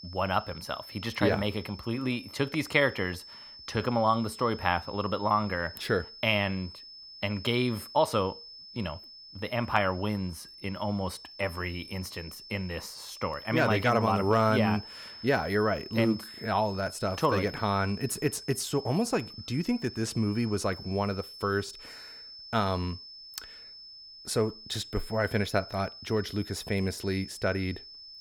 one up himself. He just tried yeah. to make it completely, took these characters, took them along the story path a little bit longer. Sure. And, and gave also, you know, the Empire wins in almost every instance in this story. I yeah, mean, they like, got got a lot the of, yeah, they got him on the run. Yeah, you're right. Luke, and, and all of that stuff. Totally. They get Han. It's, it's, it's so almost like, do you think that this movie was like one of the first. Um so just before I finish that thought George Lucas famously studied